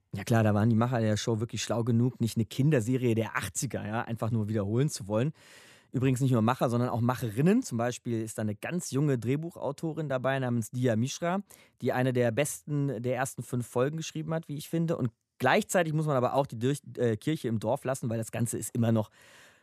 Ja klar, da waren die Macher der Show wirklich schlau genug, nicht eine Kinderserie der 80er ja, einfach nur wiederholen zu wollen. Übrigens nicht nur Macher, sondern auch Macherinnen. Zum Beispiel ist da eine ganz junge Drehbuchautorin dabei namens Dia Mishra, die eine der besten der ersten fünf Folgen geschrieben hat, wie ich finde. Und Gleichzeitig muss man aber auch die Kirche im Dorf lassen, weil das Ganze ist immer noch